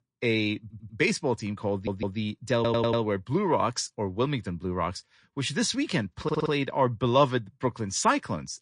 a baseball team called the Delaware Blue Rocks or Wilmington Blue Rocks, which this weekend played our beloved Brooklyn Cyclones.